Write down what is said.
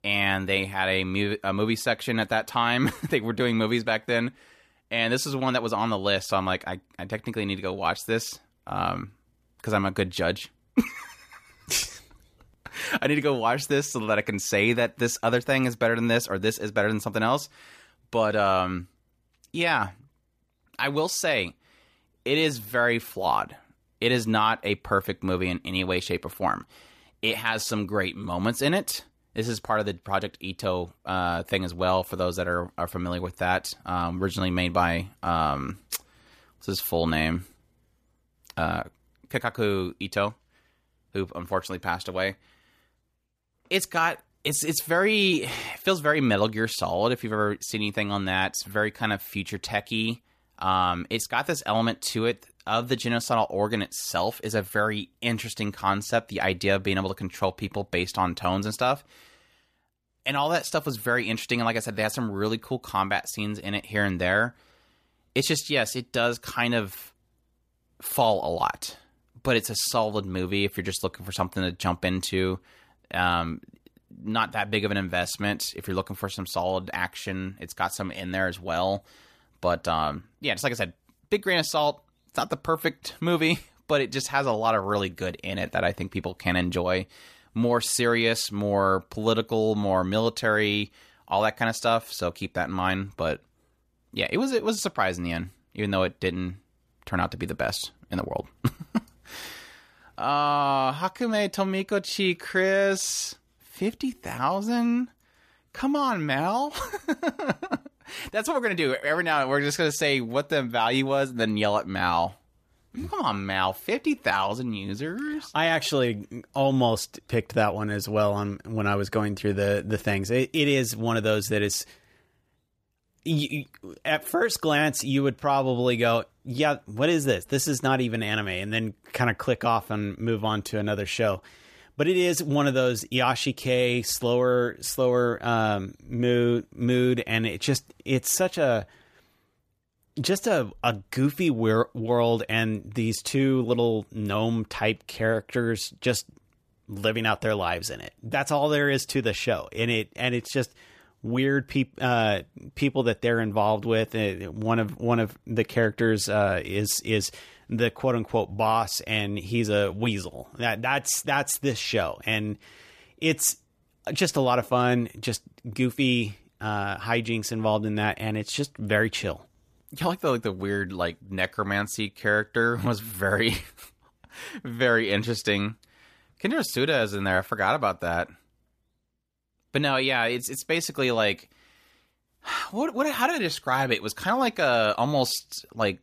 and they had a, mu- a movie section at that time they were doing movies back then and this is one that was on the list so i'm like i, I technically need to go watch this because um, i'm a good judge I need to go watch this so that I can say that this other thing is better than this or this is better than something else. But um, yeah, I will say it is very flawed. It is not a perfect movie in any way, shape, or form. It has some great moments in it. This is part of the Project Ito uh, thing as well, for those that are, are familiar with that. Um, originally made by, um, what's his full name? Uh, Kikaku Ito, who unfortunately passed away. It's got it's it's very it feels very metal gear solid if you've ever seen anything on that. It's very kind of future techy. Um, it's got this element to it of the genocidal organ itself is a very interesting concept. The idea of being able to control people based on tones and stuff. And all that stuff was very interesting. And like I said, they had some really cool combat scenes in it here and there. It's just yes, it does kind of fall a lot, but it's a solid movie if you're just looking for something to jump into um not that big of an investment if you're looking for some solid action it's got some in there as well but um yeah just like i said big grain of salt it's not the perfect movie but it just has a lot of really good in it that i think people can enjoy more serious more political more military all that kind of stuff so keep that in mind but yeah it was it was a surprise in the end even though it didn't turn out to be the best in the world Uh Hakume Tomikochi Chris 50,000 Come on, Mal. That's what we're going to do every now and then, we're just going to say what the value was and then yell at Mal. Come on, Mal. 50,000 users. I actually almost picked that one as well when when I was going through the the things. It, it is one of those that is you, at first glance you would probably go yeah, what is this? This is not even anime, and then kind of click off and move on to another show, but it is one of those Yashike slower, slower um, mood mood, and it just it's such a just a a goofy world, and these two little gnome type characters just living out their lives in it. That's all there is to the show, and it and it's just weird people uh people that they're involved with uh, one of one of the characters uh is is the quote-unquote boss and he's a weasel that that's that's this show and it's just a lot of fun just goofy uh hijinks involved in that and it's just very chill i like the like the weird like necromancy character it was very very interesting Kendra Suda is in there i forgot about that but no, yeah, it's it's basically like what what how do I describe it? It was kind of like a almost like